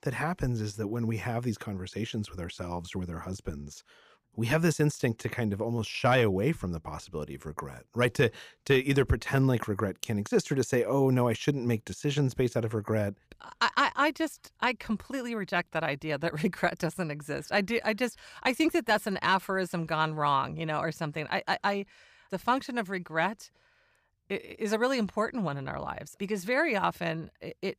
that happens is that when we have these conversations with ourselves or with our husbands, we have this instinct to kind of almost shy away from the possibility of regret, right to to either pretend like regret can't exist or to say, oh no, I shouldn't make decisions based out of regret. I, I just I completely reject that idea that regret doesn't exist. I do I just I think that that's an aphorism gone wrong, you know, or something. I, I, I the function of regret is a really important one in our lives because very often it